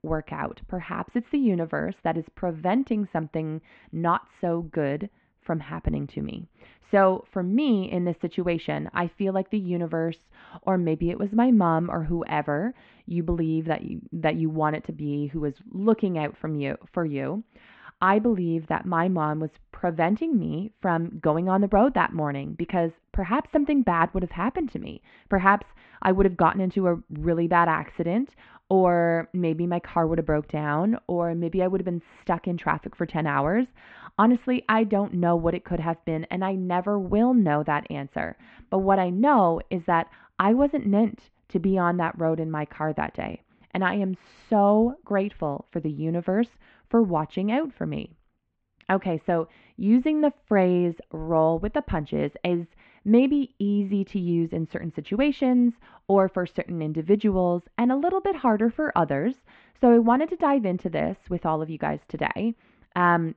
work out, perhaps. Perhaps it's the universe that is preventing something not so good from happening to me. So for me in this situation, I feel like the universe, or maybe it was my mom or whoever you believe that you, that you want it to be, who is looking out from you for you i believe that my mom was preventing me from going on the road that morning because perhaps something bad would have happened to me perhaps i would have gotten into a really bad accident or maybe my car would have broke down or maybe i would have been stuck in traffic for 10 hours honestly i don't know what it could have been and i never will know that answer but what i know is that i wasn't meant to be on that road in my car that day and I am so grateful for the universe for watching out for me. Okay, so using the phrase roll with the punches is maybe easy to use in certain situations or for certain individuals, and a little bit harder for others. So I wanted to dive into this with all of you guys today um,